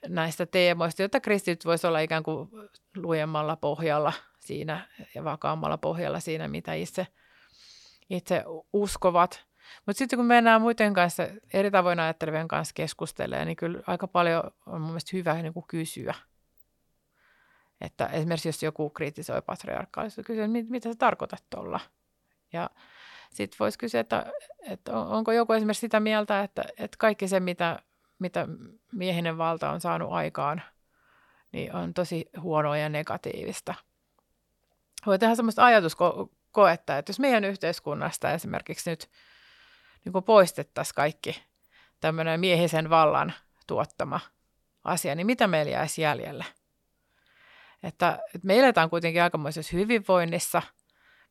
näistä teemoista, jotta kristityt voisi olla ikään kuin lujemmalla pohjalla siinä ja vakaammalla pohjalla siinä, mitä itse, itse uskovat. Mutta sitten kun mennään muiden kanssa, eri tavoin ajattelevien kanssa keskustelemaan, niin kyllä aika paljon on mielestäni hyvä niin kuin kysyä, että esimerkiksi jos joku kriittisoi patriarkaalista, niin mitä sä tarkoitat tuolla. sitten voisi kysyä, että, että, onko joku esimerkiksi sitä mieltä, että, että kaikki se, mitä, mitä, miehinen valta on saanut aikaan, niin on tosi huonoa ja negatiivista. Voi tehdä sellaista ajatuskoetta, että jos meidän yhteiskunnasta esimerkiksi nyt niin poistettaisiin kaikki tämmöinen miehisen vallan tuottama asia, niin mitä meillä jäisi jäljellä? Että, että, me kuitenkin aikamoisessa hyvinvoinnissa,